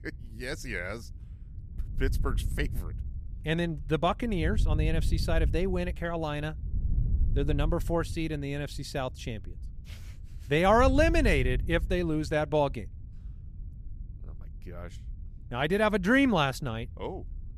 yes, he has. Pittsburgh's favorite. And then the Buccaneers on the NFC side. If they win at Carolina. They're the number 4 seed in the NFC South champions. they are eliminated if they lose that ball game. Oh my gosh. Now I did have a dream last night. Oh,